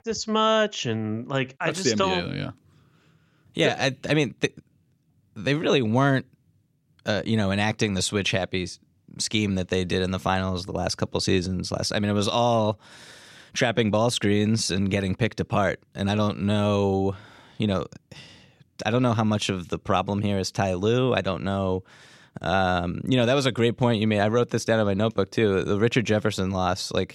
much and like I just the don't though, yeah. yeah. Yeah, I, I mean th- they really weren't uh, you know enacting the switch happy s- scheme that they did in the finals the last couple seasons last. I mean it was all trapping ball screens and getting picked apart and I don't know you know, I don't know how much of the problem here is Ty Lu. I don't know. Um, you know, that was a great point you made. I wrote this down in my notebook too. The Richard Jefferson loss, like